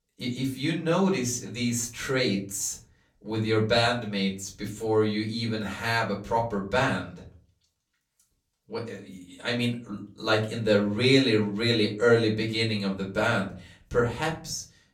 if you notice these traits with your bandmates before you even have a proper band. I mean, like in the really, really early beginning of the band, perhaps